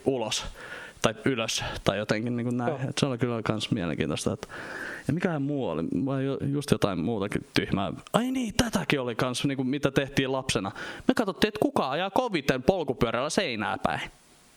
ulos tai ylös tai jotenkin niin kuin näin. Se oli kyllä myös mielenkiintoista. Että... Ja hän muu oli? Vai jo, just jotain muutakin tyhmää. Ai niin, tätäkin oli myös, niin kuin mitä tehtiin lapsena. Me katsottiin, että kuka ajaa koviten polkupyörällä seinää päin.